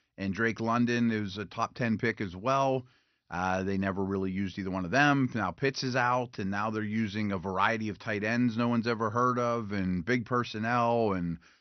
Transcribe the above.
And Drake London is a top 10 pick as well. Uh, they never really used either one of them. Now Pitts is out, and now they're using a variety of tight ends no one's ever heard of, and big personnel, and